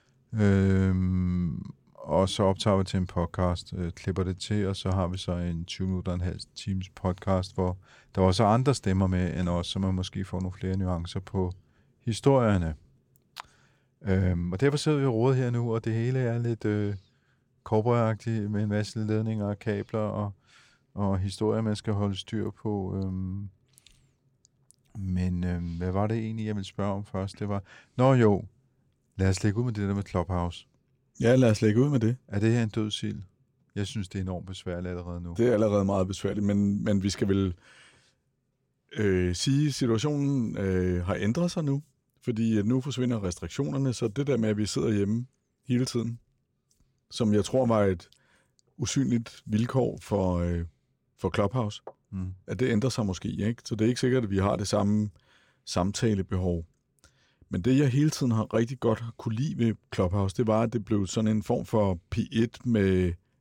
Øh, og så optager vi til en podcast, øh, klipper det til, og så har vi så en 20 minutter en halv times podcast, hvor der også er andre stemmer med end os, så man måske får nogle flere nuancer på historierne. Øhm, og derfor sidder vi i her nu, og det hele er lidt kobberagtigt øh, med en masse ledninger og kabler og, og historier, man skal holde styr på. Øhm, men øh, hvad var det egentlig, jeg ville spørge om først? Det var, Nå jo, lad os lægge ud med det der med clubhouse. Ja, lad os lægge ud med det. Er det her en død Jeg synes, det er enormt besværligt allerede nu. Det er allerede meget besværligt, men, men vi skal vel øh, sige, at situationen øh, har ændret sig nu, fordi at nu forsvinder restriktionerne, så det der med, at vi sidder hjemme hele tiden, som jeg tror var et usynligt vilkår for, øh, for Clubhouse, mm. at det ændrer sig måske ikke. Så det er ikke sikkert, at vi har det samme samtalebehov. Men det, jeg hele tiden har rigtig godt kunne lide ved Clubhouse, det var, at det blev sådan en form for P1 med